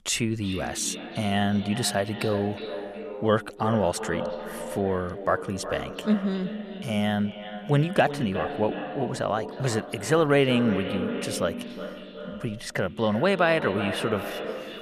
to the US. And you decided to go work on Wall Street for Barclays Bank. Mm-hmm. And when you got to New York, what, what was that like? Was it exhilarating? Were you just like, were you just kind of blown away by it? Or were you sort of,